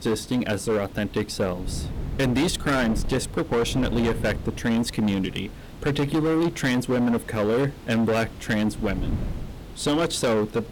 as their authentic selves, and these crimes disproportionately affect the trans community, particularly trans women of color and black trans women. So much so that